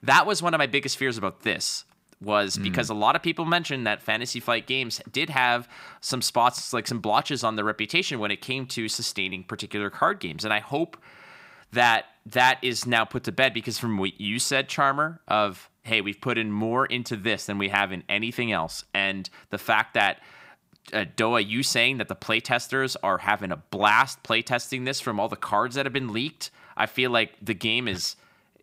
that was one of my biggest fears about this, was Mm -hmm. because a lot of people mentioned that fantasy flight games did have some spots, like some blotches on their reputation when it came to sustaining particular card games, and I hope that that is now put to bed because from what you said, charmer, of hey, we've put in more into this than we have in anything else, and the fact that uh, Doa, you saying that the playtesters are having a blast playtesting this from all the cards that have been leaked. I feel like the game is,